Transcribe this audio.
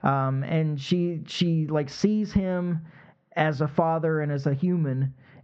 Um and she she like sees him as a father and as a human